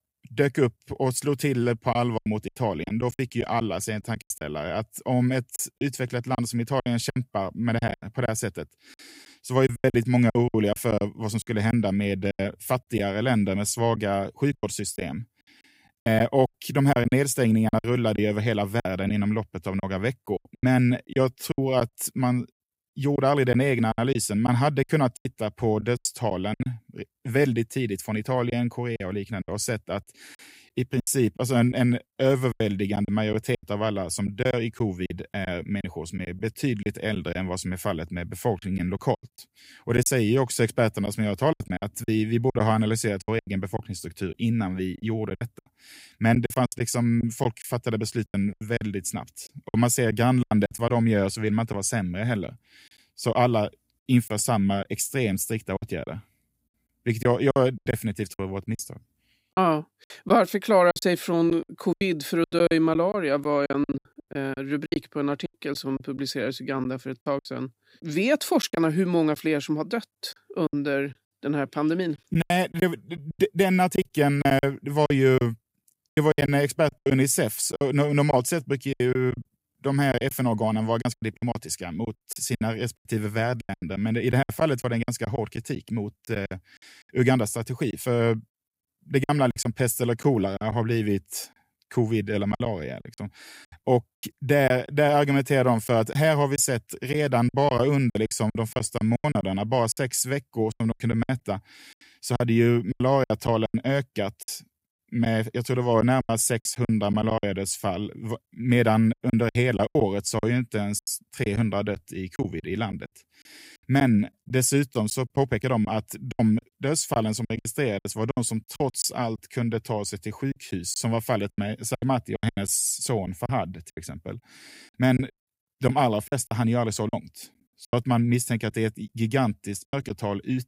dök upp och slog till på allvar mot Italien, då fick ju alla sig en tankeställare. Att om ett utvecklat land som Italien kämpar med det här på det här sättet så var ju väldigt många oroliga för vad som skulle hända med eh, fattigare länder med svaga sjukvårdssystem. Eh, och De här nedstängningarna rullade ju över hela världen inom loppet av några veckor. Men jag tror att man Gjorde aldrig den egna analysen. Man hade kunnat titta på dödstalen väldigt tidigt från Italien, Korea och liknande och sett att i princip, alltså en, en överväldigande majoritet av alla som dör i covid är människor som är betydligt äldre än vad som är fallet med befolkningen lokalt. Och Det säger ju också experterna som jag har talat med, att vi, vi borde ha analyserat vår egen befolkningsstruktur innan vi gjorde detta. Men det fanns liksom, folk fattade besluten väldigt snabbt. Om man ser grannlandet, vad de gör, så vill man inte vara sämre heller. Så alla inför samma extremt strikta åtgärder. Vilket jag, jag definitivt tror är vårt misstag. Ja. Ah. Varför klarar sig från covid för att dö i malaria var en eh, rubrik på en artikel som publicerades i Uganda för ett tag sedan. Vet forskarna hur många fler som har dött under den här pandemin? Nej, det, det, den artikeln var ju... Det var ju en expert på Unicefs. Normalt sett brukar ju de här FN-organen vara ganska diplomatiska mot sina respektive värdländer. Men i det här fallet var det en ganska hård kritik mot eh, Ugandas strategi. För det gamla liksom, pest eller kolera har blivit covid eller malaria. Liksom. Och där där argumenterar de för att här har vi sett redan bara under liksom de första månaderna, bara sex veckor som de kunde mäta, så hade ju malaria-talen ökat med jag tror det var närmare 600 fall. Medan under hela året så har ju inte ens 300 dött i covid i landet. Men dessutom så påpekar de att de dödsfallen som registrerades var de som trots allt kunde ta sig till sjukhus, som var fallet med Salimati och hennes son Fahad till exempel. Men de allra flesta hann ju aldrig så långt. Så att man misstänker att det är ett gigantiskt mörkertal